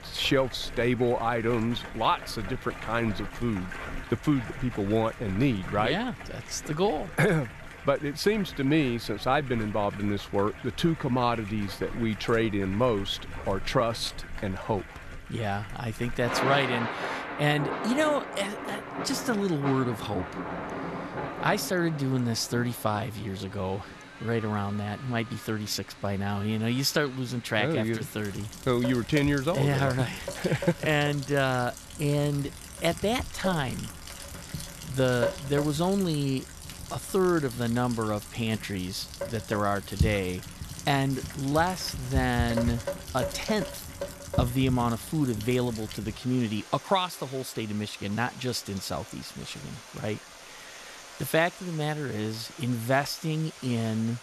shelf stable items lots of different kinds of food the food that people want and need right yeah that's the goal but it seems to me since i've been involved in this work the two commodities that we trade in most are trust and hope yeah i think that's right and and you know just a little word of hope i started doing this 35 years ago right around that it might be 36 by now you know you start losing track oh, after you're, 30 oh you were 10 years old yeah right and uh and at that time the there was only a third of the number of pantries that there are today and less than a tenth of the amount of food available to the community across the whole state of michigan not just in southeast michigan right the fact of the matter is investing in